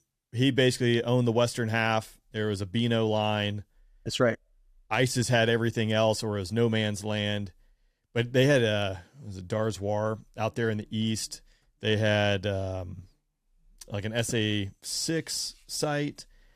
He basically owned the western half. There was a Bino line. That's right. ISIS had everything else or it was no man's land but they had a it was a DARS war out there in the east they had um, like an sa6 site